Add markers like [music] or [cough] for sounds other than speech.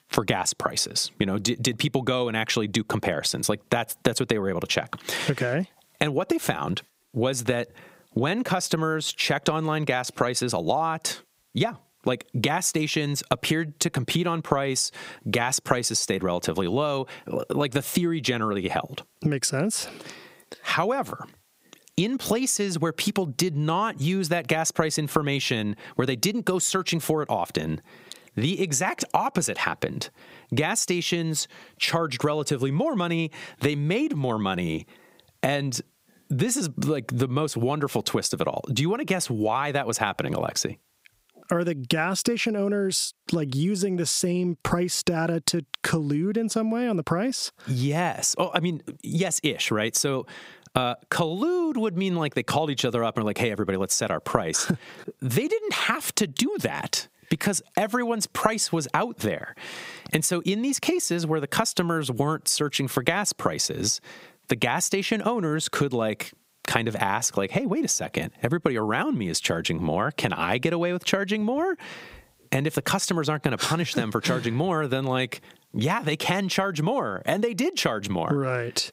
for gas prices. You know, did, did people go and actually do comparisons? Like, that's, that's what they were able to check. Okay. And what they found was that when customers checked online gas prices a lot, yeah, like, gas stations appeared to compete on price, gas prices stayed relatively low. Like, the theory generally held. Makes sense. However— in places where people did not use that gas price information, where they didn't go searching for it often, the exact opposite happened. Gas stations charged relatively more money, they made more money. And this is like the most wonderful twist of it all. Do you want to guess why that was happening, Alexi? Are the gas station owners like using the same price data to collude in some way on the price? Yes. Oh, I mean, yes, ish, right? So uh, collude would mean like they called each other up and were like hey everybody let's set our price [laughs] they didn't have to do that because everyone's price was out there and so in these cases where the customers weren't searching for gas prices the gas station owners could like kind of ask like hey wait a second everybody around me is charging more can i get away with charging more and if the customers aren't going to punish them [laughs] for charging more then like yeah they can charge more and they did charge more right